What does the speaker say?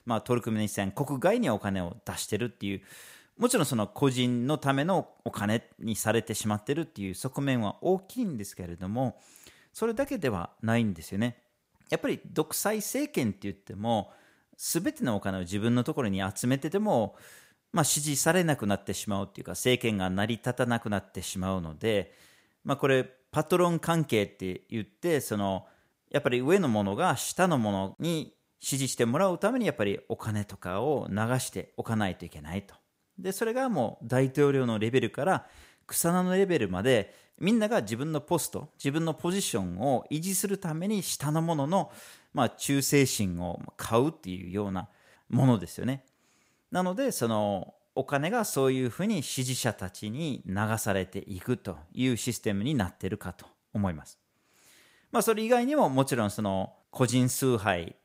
まあ、トルクメニイセン国外にお金を出してるっていうもちろんその個人のためのお金にされてしまってるっていう側面は大きいんですけれどもそれだけではないんですよね。やっっぱり独裁政権って,言っても全てのお金を自分のところに集めてても、まあ、支持されなくなってしまうというか政権が成り立たなくなってしまうので、まあ、これパトロン関係って言ってそのやっぱり上の者のが下の者のに支持してもらうためにやっぱりお金とかを流しておかないといけないと。でそれがもう大統領のレベルから草のレベルまでみんなが自分のポスト自分のポジションを維持するために下の者の,の、まあ、忠誠心を買うっていうようなものですよねなのでそのお金がそういうふうに支持者たちに流されていくというシステムになっているかと思いますまあそれ以外にももちろんその個人崇拝